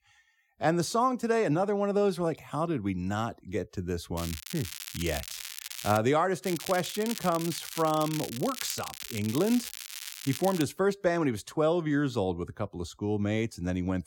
And the song today, another one of those, we're like, how did we not get to this one hmm. yet? Uh, the artist in question comes from Worksop, England. He formed his first band when he was 12 years old with a couple of schoolmates, and then he went